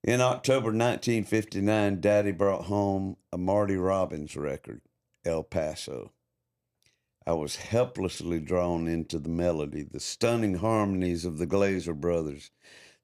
In October 1959, Daddy brought home a Marty Robbins record, El Paso. I was helplessly drawn into the melody, the stunning harmonies of the Glazer Brothers,